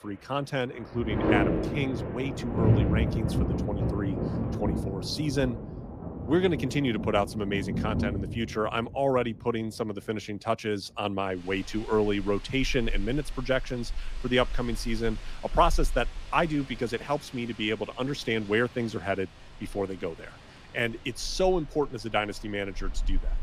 content, including Adam King's Way Too Early Rankings for the 23 24 season. We're going to continue to put out some amazing content in the future. I'm already putting some of the finishing touches on my way too early rotation and minutes projections for the upcoming season, a process that I do because it helps me to be able to understand where things are headed before they go there. And it's so important as a dynasty manager to do that,